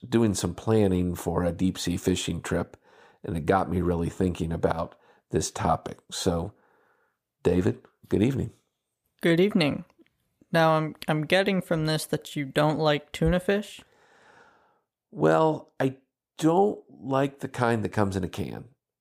doing some planning for a deep sea fishing trip and it got me really thinking about this topic so david good evening good evening now i'm, I'm getting from this that you don't like tuna fish well i don't like the kind that comes in a can